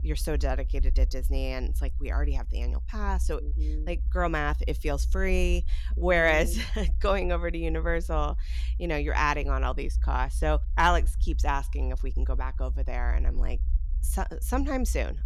you're so dedicated to disney and it's like we already have the annual pass so mm-hmm. like girl math it feels free whereas mm-hmm. going over to universal you know you're adding on all these costs so alex keeps asking if we can go back over there and i'm like so, sometime soon,